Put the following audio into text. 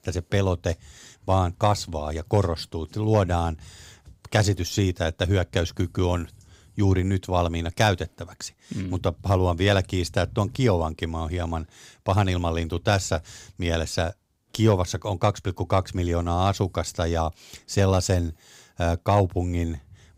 se pelote vaan kasvaa ja korostuu. Luodaan käsitys siitä, että hyökkäyskyky on juuri nyt valmiina käytettäväksi. Mm. Mutta haluan vielä kiistää, että tuon Kiovankin on hieman pahan ilmallintu tässä mielessä. Kiovassa on 2,2 miljoonaa asukasta ja sellaisen kaupungin